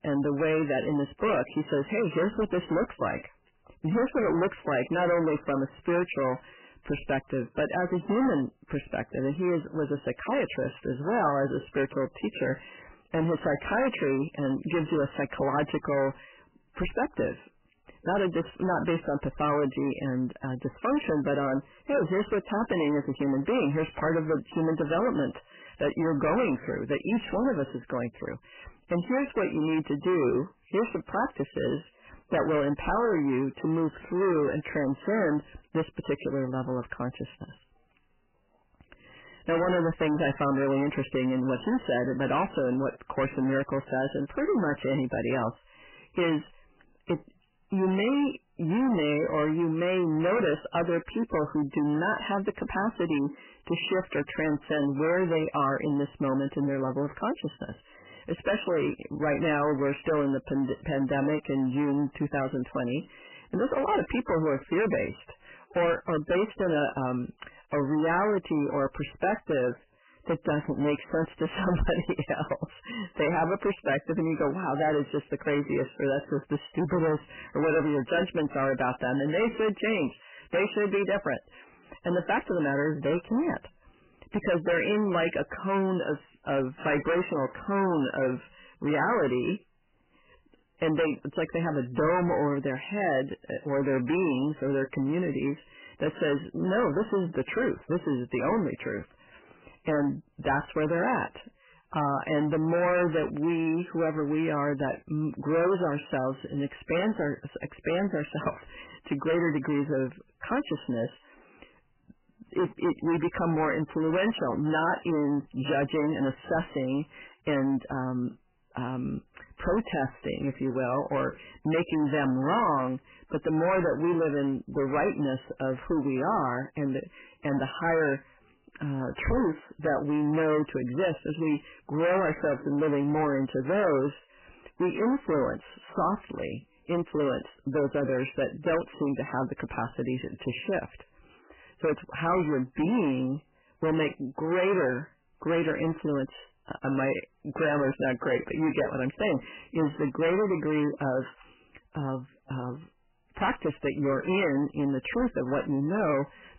and the way that in this book, he says, "Hey, here's what this looks like." And here's what it looks like, not only from a spiritual perspective, but as a human perspective. And he is, was a psychiatrist as well, as a spiritual teacher, and his psychiatry, and gives you a psychological perspective. Not, a dis- not based on pathology and uh, dysfunction, but on, hey, here's what's happening as a human being. Here's part of the human development that you're going through, that each one of us is going through. And here's what you need to do. Here's some practices that will empower you to move through and transcend this particular level of consciousness. Now, one of the things I found really interesting in what he said, but also in what Course in Miracles says, and pretty much anybody else, is. You may, you may or you may notice other people who do not have the capacity to shift or transcend where they are in this moment in their level of consciousness especially right now we're still in the pand- pandemic in june 2020 and there's a lot of people who are fear-based or are based in a, um, a reality or a perspective that doesn't make sense to somebody else they have a perspective and you go wow that is just the craziest or that's just the stupidest or whatever your judgments are about them and they should change they should be different and the fact of the matter is they can't because they're in like a cone of, of vibrational cone of reality and they it's like they have a dome over their head or their beings or their communities that says no this is the truth this is the only truth and that's where they're at. Uh, and the more that we, whoever we are, that m- grows ourselves and expands our expands ourselves to greater degrees of consciousness, it, it we become more influential. Not in judging and assessing and um, um, protesting, if you will, or making them wrong. But the more that we live in the rightness of who we are, and the, and the higher. Uh, truths that we know to exist, as we grow ourselves and living more into those, we influence softly, influence those others that don't seem to have the capacity to shift. so it's how your being will make greater, greater influence. Uh, my grammar is not great, but you get what i'm saying. is the greater degree of, of, of practice that you're in in the truth of what you know,